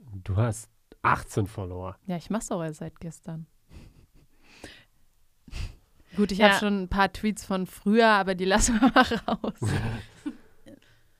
du hast 18 Follower. Ja, ich mache es aber seit gestern. Gut, ich ja. habe schon ein paar Tweets von früher, aber die lassen wir mal raus.